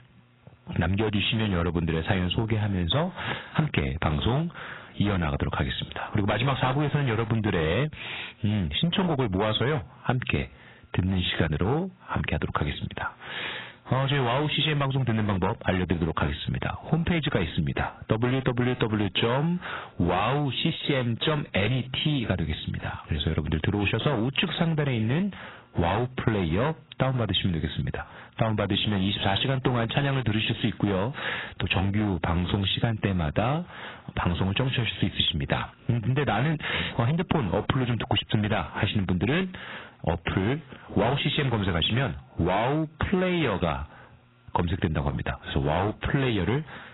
남겨주시면 여러분들의 사연 소개하면서 함께 방송 이어나가도록 하겠습니다. 그리고 마지막 4부에서는 여러분들의 음, 신청곡을 모아서요. 함께 듣는 시간으로 함께 하도록 하겠습니다. 어, 저희 와우 CCM 방송 듣는 방법 알려드리도록 하겠습니다. 홈페이지가 있습니다. www.wowccm.net가 되겠습니다. 그래서 여러분들 들어오셔서 우측 상단에 있는 와우 플레이어 다운받으시면 되겠습니다. 다운받으시면 24시간 동안 찬양을 들으실 수 있고요. 또 정규 방송 시간대마다 방송을 청취하실 수 있으십니다. 근데 나는 핸드폰 어플로 좀 듣고 싶습니다 하시는 분들은 어플... 와우 CCM 검색하시면 와우 플레이어가 검색된다고 합니다. 그래서 와우 플레이어를